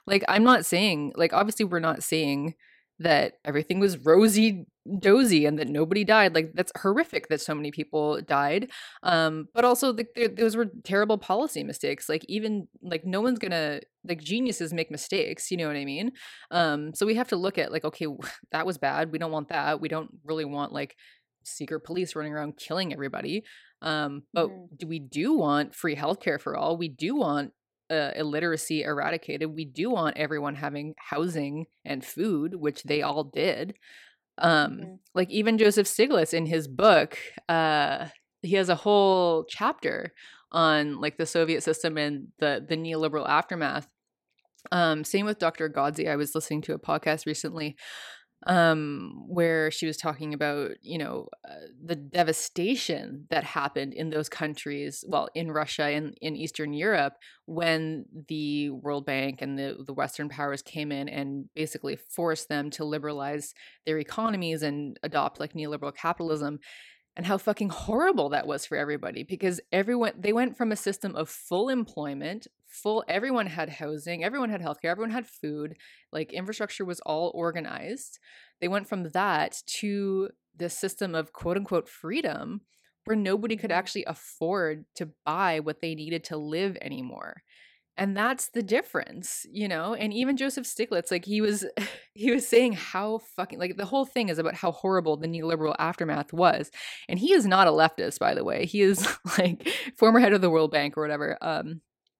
like i'm not saying like obviously we're not saying that everything was rosy dozy and that nobody died like that's horrific that so many people died um but also the, the, those were terrible policy mistakes like even like no one's going to like geniuses make mistakes you know what i mean um so we have to look at like okay that was bad we don't want that we don't really want like secret police running around killing everybody um but do mm. we do want free healthcare for all we do want uh, illiteracy eradicated we do want everyone having housing and food which they all did um mm-hmm. like even joseph siglis in his book uh he has a whole chapter on like the soviet system and the the neoliberal aftermath um same with dr godsey i was listening to a podcast recently um where she was talking about you know uh, the devastation that happened in those countries well in Russia and in, in Eastern Europe when the World Bank and the, the western powers came in and basically forced them to liberalize their economies and adopt like neoliberal capitalism and how fucking horrible that was for everybody because everyone they went from a system of full employment Full. Everyone had housing. Everyone had healthcare. Everyone had food. Like infrastructure was all organized. They went from that to the system of quote unquote freedom, where nobody could actually afford to buy what they needed to live anymore, and that's the difference, you know. And even Joseph Stiglitz, like he was, he was saying how fucking like the whole thing is about how horrible the neoliberal aftermath was. And he is not a leftist, by the way. He is like former head of the World Bank or whatever. Um.